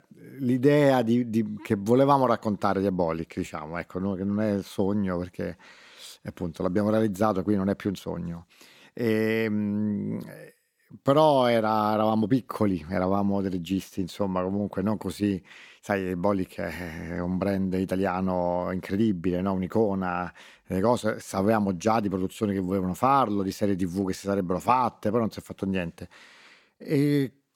l'idea di, di, che volevamo raccontare di Abolic, diciamo, ecco, no, che non è il sogno, perché appunto l'abbiamo realizzato qui non è più un sogno. E, però era, eravamo piccoli, eravamo dei registi, insomma, comunque, non così. Sai, Bolic è un brand italiano incredibile, no? un'icona, delle cose. Sapevamo già di produzioni che volevano farlo, di serie tv che si sarebbero fatte, però non si è fatto niente. E